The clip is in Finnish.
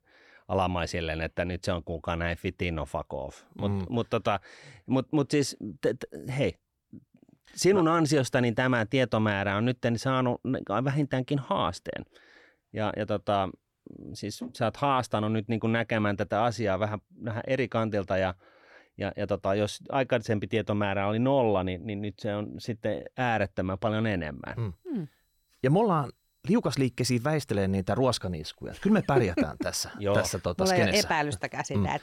alamaisilleen, että nyt se on kukaan näin fitin on fuck mm. Mutta mut tota, mut, mut siis te, te, hei. Sinun no. ansiosta niin tämä tietomäärä on nyt saanut vähintäänkin haasteen. ja, ja tota, Siis sä oot haastanut nyt niin näkemään tätä asiaa vähän, vähän eri kantilta ja, ja, ja tota, jos aikaisempi tietomäärä oli nolla, niin, niin nyt se on sitten äärettömän paljon enemmän. Mm. Mm. Ja me ollaan liukasliikkeisiin väistelee niitä ruoskaniskuja. Kyllä me pärjätään tässä, tässä, tässä, to, tässä Mulla skenessä. Mulla ei epäilystäkään sitä, mm.